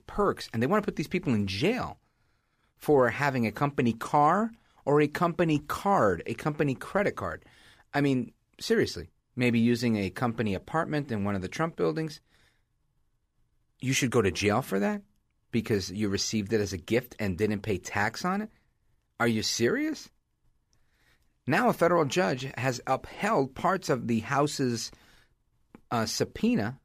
perks, and they want to put these people in jail for having a company car or a company card, a company credit card. I mean, seriously, maybe using a company apartment in one of the Trump buildings. You should go to jail for that because you received it as a gift and didn't pay tax on it. Are you serious? Now, a federal judge has upheld parts of the house's a subpoena